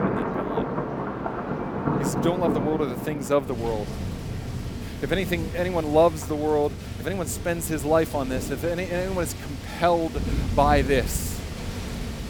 and then gone he says, don't love the world or the things of the world if anything anyone loves the world if anyone spends his life on this if any, anyone is compelled by this